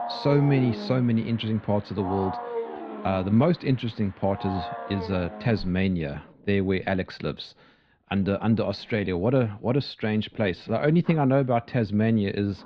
so many so many interesting parts of the world. Uh, the most interesting part is is uh, Tasmania. There, where Alex lives under under Australia. What a what a strange place. The only thing I know about Tasmania is